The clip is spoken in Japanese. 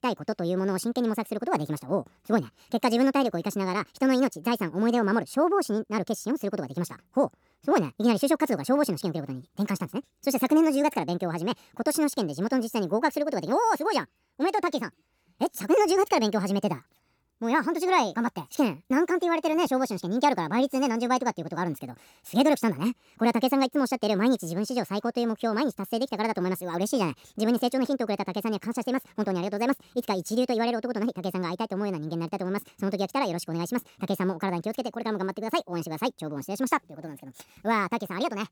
たいことというものを真剣に模索することができました。おお。すごいね。結果自分の体力を活かしながら人の命、財産、思い出を守る消防士になる決心をすることができました。ほう。すごいね。いきなり就職活動から消防士の試験を受けることに転換したんですね。そして昨年の10月から勉強を始め、今年の試験で地元の自治体に合格することができ、おお、すごいじゃん。おめでとう、タッキーさん。え、昨年の10月から勉強を始めてだ。もういや半年ぐらい頑張って試験難関って言われてるね消防士の試験人気あるから倍率でね何十倍とかっていうことがあるんですけどすげえ努力したんだね。これは武井さんがいつもおっしゃっている毎日自分史上最高という目標を毎日達成できたからだと思います。うわ、嬉しいじゃない。自分に成長のヒントをくれた武井さんには感謝しています。本当にありがとうございます。いつか一流と言われる男となり、武井さんが会いたいと思うような人間になりたいと思います。その時が来たらよろしくお願いします。竹井さんもお体に気をつけてこれからも頑張ってください。応援してください。長文を失礼しました。ということなんですけど。うわたけ井さんありがとうね